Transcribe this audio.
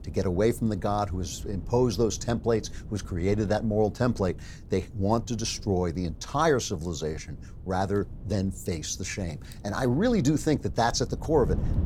to get away from the God who has imposed those templates, who has created that moral template, they want to destroy the entire civilization rather than face the shame. And I really do think that that's at the core of it.